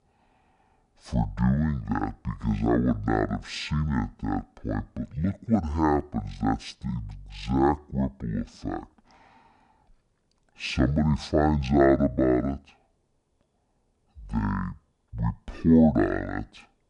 for doing that because i would not have seen it at that point but look what happens that's the exact ripple effect somebody finds out about it they report on it